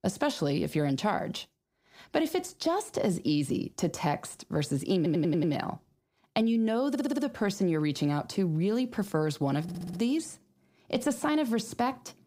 especially if you're in charge but if it's just as easy to text versus email and you know the person you're reaching out to really prefers one of these it's a sign of respect